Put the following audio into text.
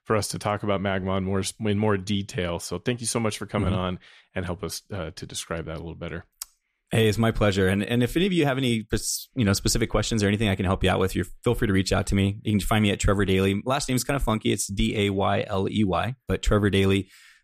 for us to talk about Magmon in more, in more detail. So thank you so much for coming mm-hmm. on and help us uh, to describe that a little better. Hey, it's my pleasure. And, and if any of you have any you know specific questions or anything, I can help you out with. You feel free to reach out to me. You can find me at Trevor Daly. Last name is kind of funky. It's D A Y L E Y. But Trevor Daily,